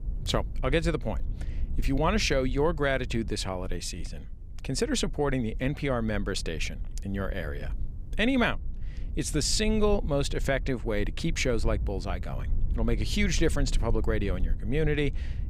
So I'll get to the point. If you want to show your gratitude this holiday season, consider supporting the NPR member station in your area. Any amount, it's the single most effective way to keep shows like Bullseye going. It'll make a huge difference to public radio in your community.